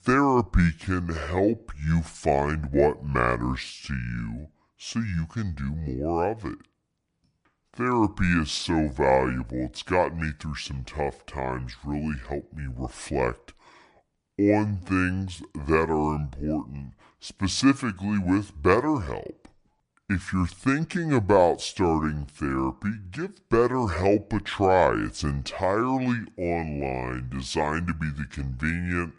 therapy can help you find what matters to you so you can do more of it. Therapy is so valuable. It's gotten me through some tough times, really helped me reflect on things that are important, specifically with BetterHelp. If you're thinking about starting therapy, give BetterHelp a try. It's entirely online, designed to be the convenient,